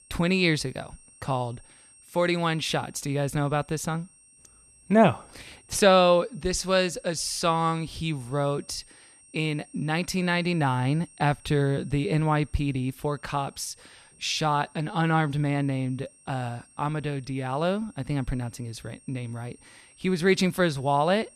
20 years ago called 41 Shots. Do you guys know about this song? No. So this was a song he wrote in 1999 after the NYPD, Four Cops, shot an unarmed man named uh, amado diallo i think i'm pronouncing his ra- name right he was reaching for his wallet